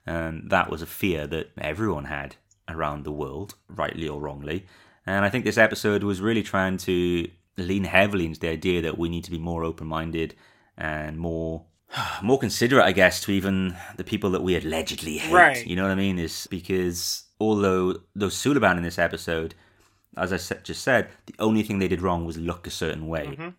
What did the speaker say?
and that was a fear that everyone had around the world rightly or wrongly and i think this episode was really trying to lean heavily into the idea that we need to be more open minded and more more considerate i guess to even the people that we allegedly hate right. you know what i mean is because although though Suleban in this episode as i sa- just said the only thing they did wrong was look a certain way